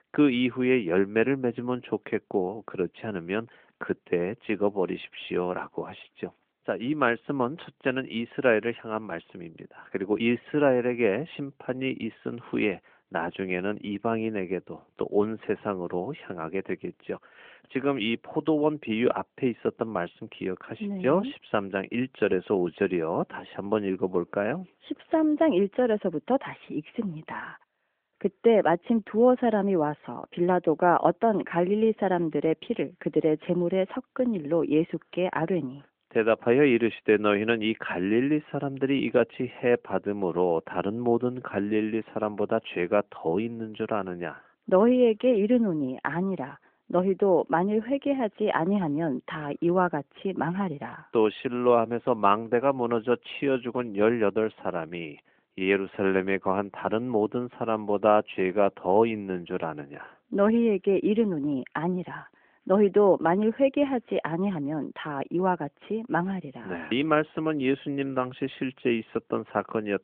그 이후에 열매를 맺으면 좋겠고, 그렇지 않으면 그때 찍어버리십시오. 라고 하시죠. 자, 이 말씀은 첫째는 이스라엘을 향한 말씀입니다. 그리고 이스라엘에게 심판이 있은 후에, 나중에는 이방인에게도 또온 세상으로 향하게 되겠죠. 지금 이 포도원 비유 앞에 있었던 말씀 기억하시죠? 네. 13장 1절에서 5절이요. 다시 한번 읽어볼까요? 13장 1절에서부터 다시 읽습니다. 그때 마침 두어 사람이 와서 빌라도가 어떤 갈릴리 사람들의 피를 그들의 재물에 섞은 일로 예수께 아뢰니. 대답하여 이르시되 너희는 이 갈릴리 사람들이 이같이 해 받음으로 다른 모든 갈릴리 사람보다 죄가 더 있는 줄 아느냐. 너희에게 이르노니 아니라 너희도 만일 회개하지 아니하면 다 이와 같이 망하리라. 또 실로함에서 망대가 무너져 치여 죽은 열여덟 사람이. 예루살렘의 거한 다른 모든 사람보다 죄가 더 있는 줄 아느냐? 너희에게 이른 운이 아니라 너희도 만일 회개하지 아니하면 다 이와 같이 망하리라. 네, 이 말씀은 예수님 당시 실제 있었던